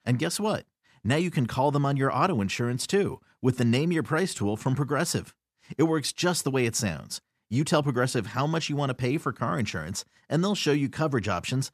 And guess what? Now, you can call them on your auto insurance too with the Name Your Price tool from Progressive. It works just the way it sounds. You tell Progressive how much you want to pay for car insurance, and they'll show you coverage options